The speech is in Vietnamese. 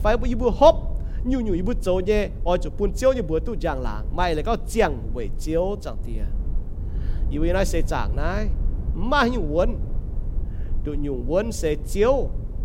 yu ibu hốp nhũ yu ibu chiếu nhé, ở chỗ phun chiếu yu búa tu dàng lang mai lại có chàng về chiếu chẳng tìa. ibu như này sẽ giang này mai yu cuốn đụ nhung cuốn xe chiếu